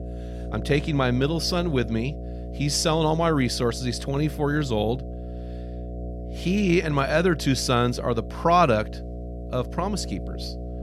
I'm taking my middle son with me. He's selling all my resources. He's 24 years old. He and my other two sons are the product of Promise Keepers.